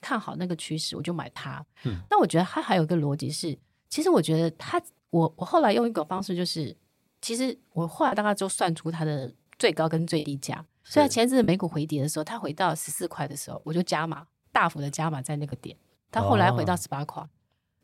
看好那个趋势，我就买它。嗯。那我觉得它还有一个逻辑是，其实我觉得它，我我后来用一个方式就是，其实我后来大概就算出它的最高跟最低价。对。然前一次美股回跌的时候，它回到十四块的时候，我就加码，大幅的加码在那个点。它后来回到十八块